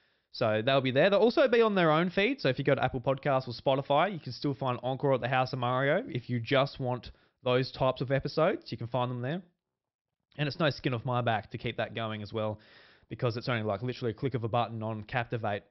So they'll be there. They'll also be on their own feed. So if you go to Apple Podcasts or Spotify, you can still find Encore at the House of Mario. If you just want those types of episodes, you can find them there. And it's no skin off my back to keep that going as well because it's only like literally a click of a button on Captivate